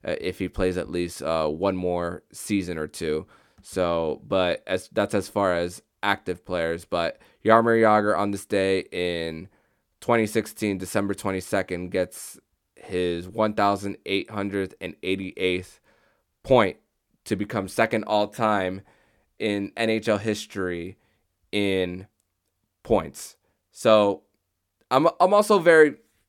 if he plays at least uh, one more season or two. So, but as that's as far as active players. But Jaromir Jagr on this day in twenty sixteen, December twenty second, gets his one thousand eight hundred and eighty eighth point to become second all time in NHL history. In points, so I'm I'm also